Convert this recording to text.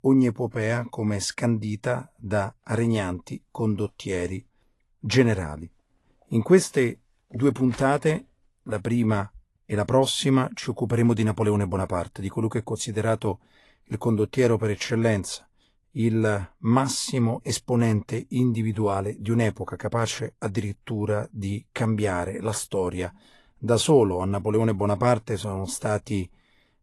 ogni epopea come scandita da regnanti condottieri generali. In queste due puntate, la prima e la prossima ci occuperemo di Napoleone Bonaparte, di quello che è considerato il condottiero per eccellenza, il massimo esponente individuale di un'epoca capace addirittura di cambiare la storia. Da solo a Napoleone Bonaparte sono stati eh,